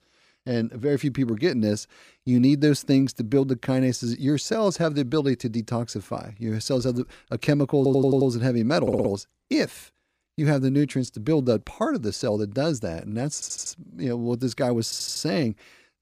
and very few people are getting this you need those things to build the kinases your cells have the ability to detoxify your cells have the, uh, chemicals and heavy metals if you have the nutrients to build that part of the cell that does that, and that's you know what this guy was saying